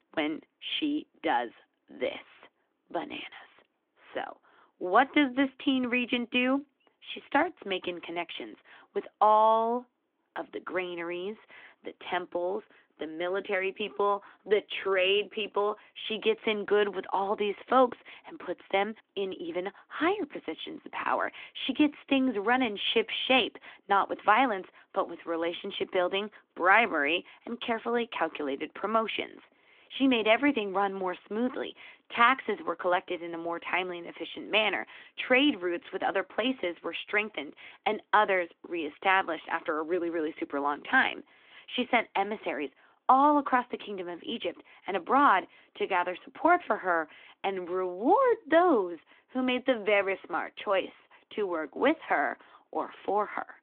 when she does this bananas so what does this teen regent do she starts making connections with all of the granaries the temples the military people, the trade people. She gets in good with all these folks and puts them in even higher positions of power. She gets things run in ship shape, not with violence, but with relationship building, bribery, and carefully calculated promotions. She made everything run more smoothly. Taxes were collected in a more timely and efficient manner. Trade routes with other places were strengthened and others reestablished after a really, really super long time. She sent emissaries all across the kingdom of egypt and abroad to gather support for her and reward those who made the very smart choice to work with her or for her.